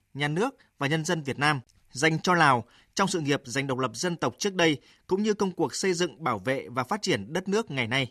Nhà nước và nhân dân Việt Nam dành cho Lào trong sự nghiệp giành độc lập dân tộc trước đây cũng như công cuộc xây dựng, bảo vệ và phát triển đất nước ngày nay